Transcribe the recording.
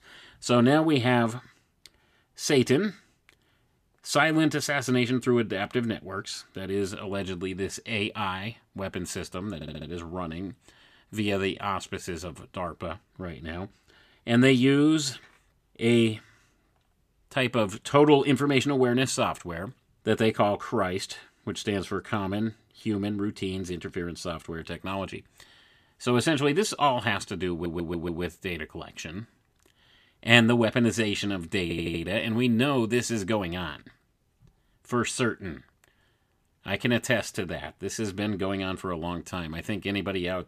So now we have Satan, Silent Assassination Through Adaptive Networks. That is allegedly this AI weapon system that is running via the auspices of DARPA right now. And they use a type of total information awareness software that they call christ which stands for common human routines interference software technology so essentially this all has to do with data collection and the weaponization of data and we know this is going on for certain i can attest to that this has been going on for a long time i think anybody